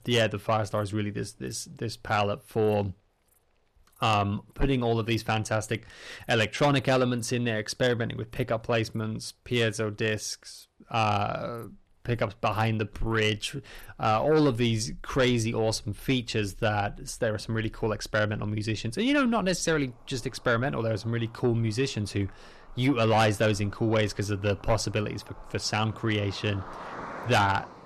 yeah the firestar is really this this this palette for um putting all of these fantastic electronic elements in there experimenting with pickup placements piezo discs uh pickups behind the bridge uh, all of these crazy awesome features that there are some really cool experimental musicians and you know not necessarily just experimental there are some really cool musicians who utilize those in cool ways because of the possibilities for, for sound creation that